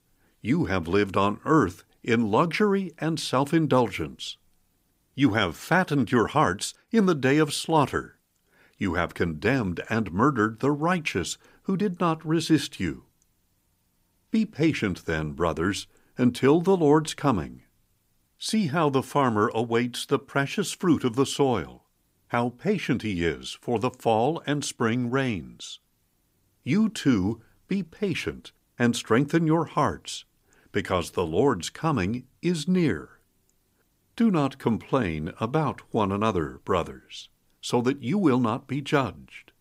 You have lived on earth. In luxury and self indulgence. You have fattened your hearts in the day of slaughter. You have condemned and murdered the righteous who did not resist you. Be patient, then, brothers, until the Lord's coming. See how the farmer awaits the precious fruit of the soil, how patient he is for the fall and spring rains. You, too, be patient and strengthen your hearts. Because the Lord's coming is near. Do not complain about one another, brothers, so that you will not be judged.